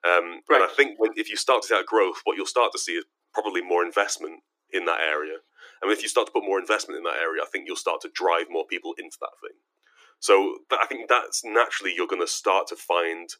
um, right. And I think when, if you start to see that growth, what you'll start to see is probably more investment in that area. I and mean, if you start to put more investment in that area, I think you'll start to drive more people into that thing. So I think that's naturally you're going to start to find